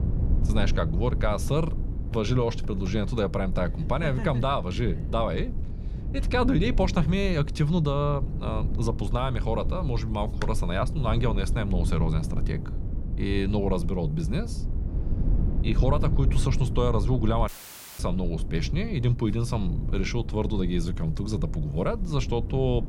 ти знаеш как говори, каза сър, въжи ли още предложението да я правим тая компания? Я викам да, въжи, давай. И така дойде и почнахме активно да а, запознаваме хората. Може би малко хора са наясно, но Ангел не е много сериозен стратег и много разбира от бизнес. И хората, които всъщност той е развил, голяма са много успешни. Един по един съм решил твърдо да ги извикам тук, за да поговорят, защото